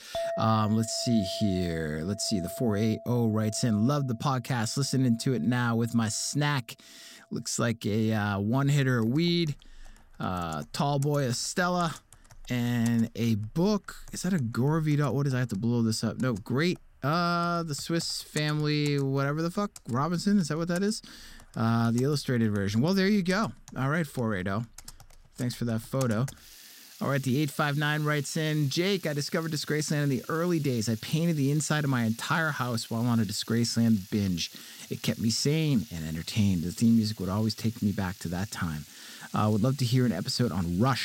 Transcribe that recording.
Um, let's see here. Let's see. The 480 writes in, Love the podcast. Listening to it now with my snack. Looks like a uh, one hitter weed, uh, tall boy Estella. And a book. Is that a Gorvi dot? What is it? I have to blow this up? No, great. Uh the Swiss family, whatever the fuck? Robinson? Is that what that is? Uh the illustrated version. Well, there you go. All right, Forado. Thanks for that photo. All right, the 859 writes in Jake, I discovered Disgraceland in the early days. I painted the inside of my entire house while on a Disgraceland binge. It kept me sane and entertained. The theme music would always take me back to that time. I uh, would love to hear an episode on